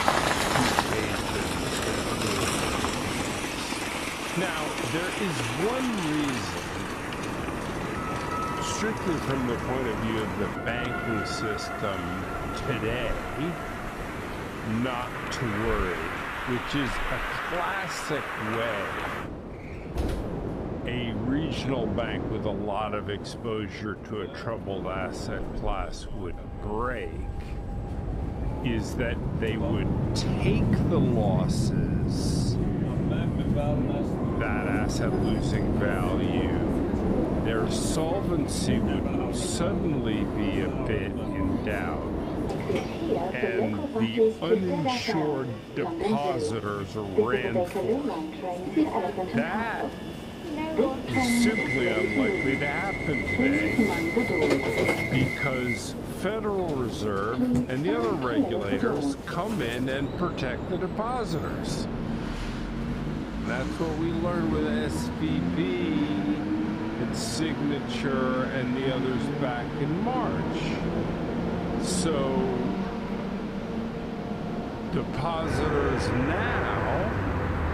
contagions that ruin everything else? Now there is one reason strictly from the point of view of the banking system today not to worry which is a classic way a regional bank with a lot of exposure to a troubled asset class would break is that they would take the losses that asset losing value their solvency would suddenly be a bit in doubt and the uninsured depositors ran for it that is simply unlikely to happen today because the federal reserve and the other regulators come in and protect the depositors. And that's what we learned with SVB and Signature and the others back in March. So depositors now,